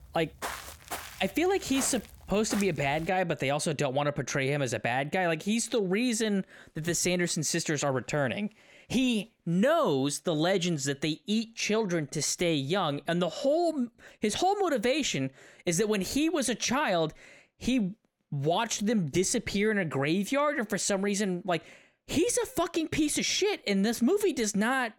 Like, I feel like he's su- Supposed to be a bad guy, but they also don't want to portray him as a bad guy. Like he's the reason that the Sanderson sisters are returning. He knows the legends that they eat children to stay young, and the whole his whole motivation is that when he was a child, he watched them disappear in a graveyard, and for some reason, like he's a fucking piece of shit, and this movie does not